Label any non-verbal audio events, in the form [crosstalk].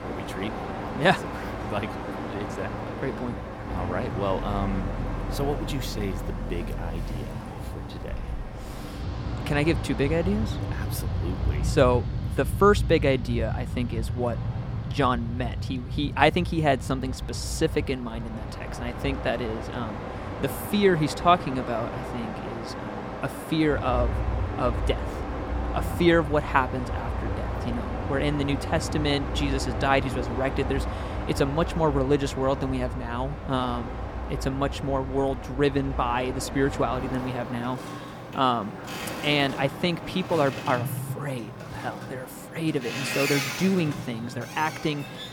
or we treat him like yeah. he's a, like exactly [laughs] great point all right well um so what would you say is the big idea for today can i give two big ideas absolutely so the first big idea i think is what John met. He he I think he had something specific in mind in that text and I think that is um the fear he's talking about I think is um a fear of of death. A mm. fear of what happens after death, you know. We're in the New yeah. Testament, Jesus has died, he's resurrected. There's it's a much more religious world than we have now. Yeah. Um it's a much more world driven by the spirituality than we have now. Um and i think people are, are afraid of hell. they're afraid of it. and so they're doing things. they're acting